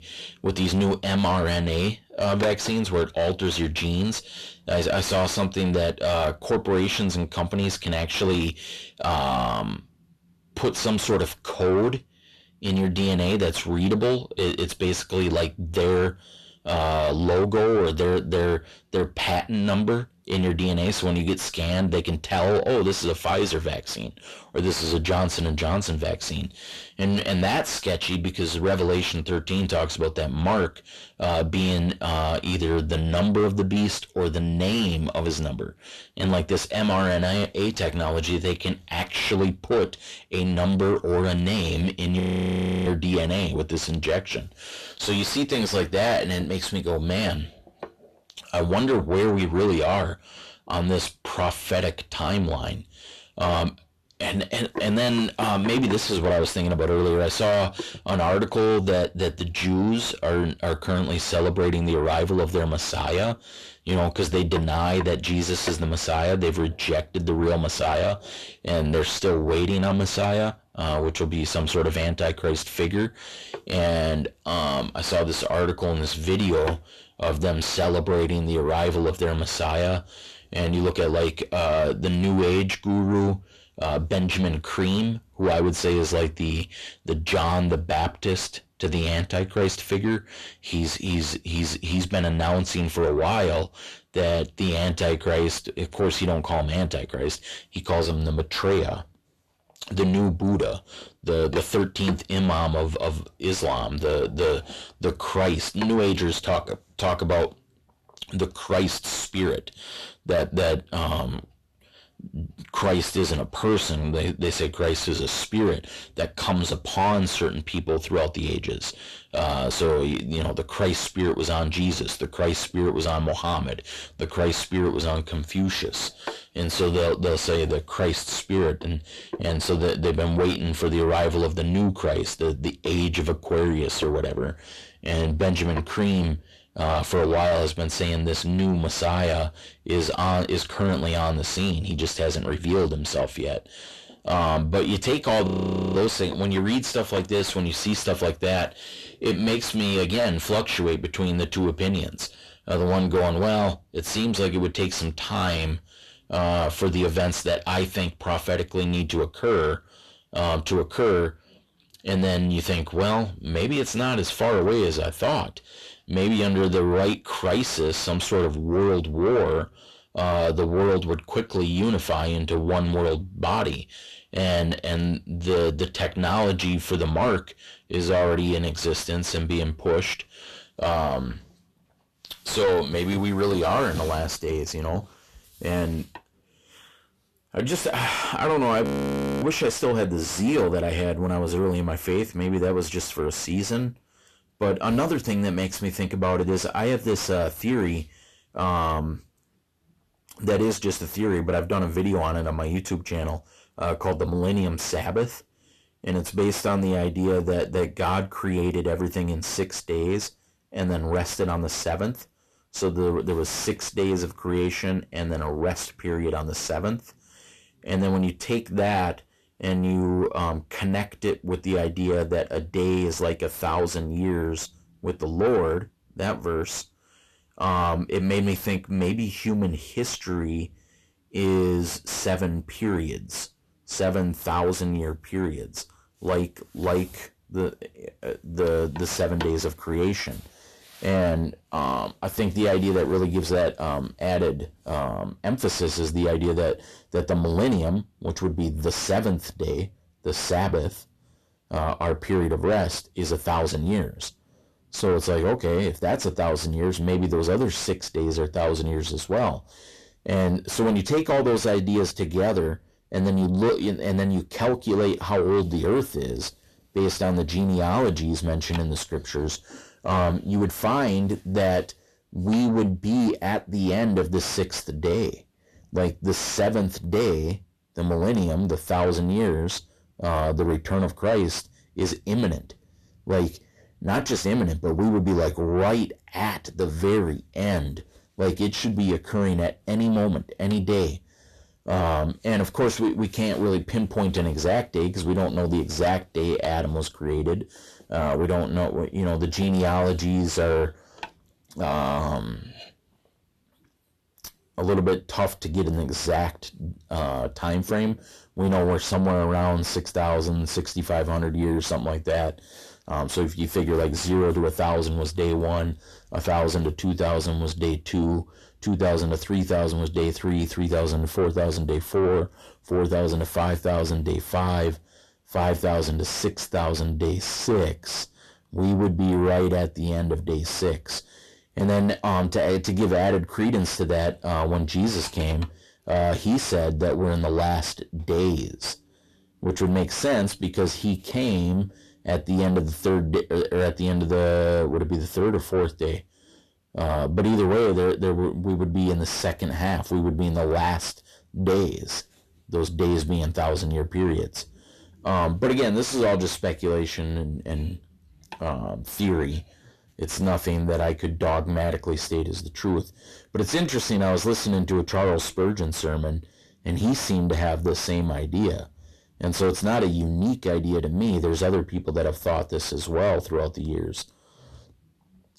with these new mRNA uh, vaccines where it alters your genes. I, I saw something that uh, corporations and companies can actually um, put some sort of code in your DNA that's readable. It, it's basically like their uh, logo or their their their patent number in your DNA. So when you get scanned, they can tell, oh, this is a Pfizer vaccine or this is a Johnson and Johnson vaccine, and and that's sketchy because Revelation thirteen talks about that mark. Uh, being uh, either the number of the beast or the name of his number. And like this mRNA technology, they can actually put a number or a name in your DNA with this injection. So you see things like that, and it makes me go, man, I wonder where we really are on this prophetic timeline. Um, and and and then um, maybe this is what I was thinking about earlier. I saw an article that, that the Jews are are currently celebrating the arrival of their Messiah, you know, because they deny that Jesus is the Messiah. They've rejected the real Messiah and they're still waiting on Messiah, uh, which will be some sort of Antichrist figure. And um, I saw this article in this video of them celebrating the arrival of their Messiah. And you look at like uh, the New Age guru. Uh, Benjamin Cream, who I would say is like the the John the Baptist to the Antichrist figure. He's, he's he's he's been announcing for a while that the Antichrist, of course he don't call him Antichrist, he calls him the Maitreya, the new Buddha, the the 13th Imam of of Islam, the the the Christ. New agers talk talk about the Christ spirit that that um Christ isn't a person they, they say Christ is a spirit that comes upon certain people throughout the ages uh, so you know the Christ spirit was on Jesus the Christ spirit was on Muhammad the Christ spirit was on Confucius and so they'll they'll say the Christ spirit and and so they, they've been waiting for the arrival of the new Christ the, the age of Aquarius or whatever and Benjamin Cream uh, for a while has been saying this new messiah is on is currently on the scene. He just hasn't revealed himself yet. Um, but you take all those things when you read stuff like this, when you see stuff like that, it makes me again fluctuate between the two opinions. Uh, the one going well, it seems like it would take some time uh, for the events that I think prophetically need to occur um, to occur. and then you think, well, maybe it's not as far away as I thought. Maybe under the right crisis, some sort of world war. Uh, the world would quickly unify into one world body, and and the the technology for the mark is already in existence and being pushed, um, so maybe we really are in the last days, you know, and I just I don't know. I wish I still had the zeal that I had when I was early in my faith. Maybe that was just for a season, but another thing that makes me think about it is I have this uh, theory, um that is just a theory but i've done a video on it on my youtube channel uh, called the millennium sabbath and it's based on the idea that, that god created everything in six days and then rested on the seventh so the, there was six days of creation and then a rest period on the seventh and then when you take that and you um, connect it with the idea that a day is like a thousand years with the lord that verse um, it made me think maybe human history is seven periods, seven thousand year periods, like, like the, the, the seven days of creation. And um, I think the idea that really gives that um, added um, emphasis is the idea that that the millennium, which would be the seventh day, the Sabbath, uh, our period of rest, is a thousand years so it's like okay if that's a thousand years maybe those other six days are a thousand years as well and so when you take all those ideas together and then you look and then you calculate how old the earth is based on the genealogies mentioned in the scriptures um, you would find that we would be at the end of the sixth day like the seventh day the millennium the thousand years uh, the return of christ is imminent like not just imminent, but we would be like right at the very end. Like it should be occurring at any moment, any day. Um, and of course, we, we can't really pinpoint an exact day because we don't know the exact day Adam was created. Uh, we don't know, you know, the genealogies are um, a little bit tough to get an exact uh, time frame. We know we're somewhere around 6,000, 6,500 years, something like that. Um, so if you figure like zero to a thousand was day one, a thousand to two thousand was day two, two thousand to three thousand was day three, three thousand to four thousand day four, four thousand to five thousand day five, five thousand to six thousand day six, we would be right at the end of day six. And then um, to to give added credence to that, uh, when Jesus came, uh, he said that we're in the last days, which would make sense because he came. At the end of the third day, or at the end of the, would it be the third or fourth day? Uh, but either way, there, there, we would be in the second half. We would be in the last days, those days being thousand year periods. Um, but again, this is all just speculation and, and uh, theory. It's nothing that I could dogmatically state as the truth. But it's interesting. I was listening to a Charles Spurgeon sermon, and he seemed to have the same idea. And so it's not a unique idea to me. There's other people that have thought this as well throughout the years.